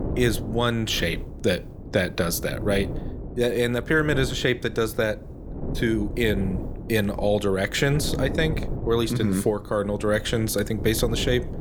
is one shape that that does that, right? and a pyramid is a shape that does that to in in all directions, i think, or at least mm-hmm. in four cardinal directions, i think, based on the shape.